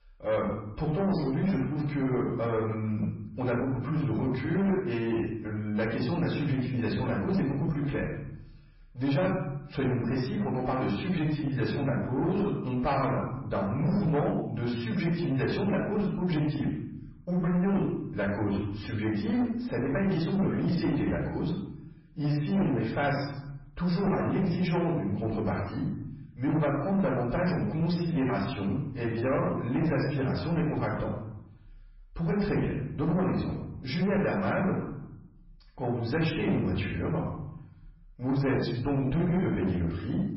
pourtant aujourd'hui, je trouve que euh, on a beaucoup plus de recul et la question de la subjectivisation de la cause est beaucoup plus claire. Déjà, soyons précis. Quand on parle de subjectivisation de la cause, on parle d'un mouvement de subjectivisation de la cause objective. Oublions la cause subjective. Ça n'est pas une question de lycéité de la cause. Ici, on est face toujours à l'exigence d'une contrepartie, mais on va prendre davantage en considération eh bien, les aspirations des contractants. Pour être très clair, donnons un exemple. Julia Berman, quand vous achetez une voiture, vous êtes donc tenu de payer le prix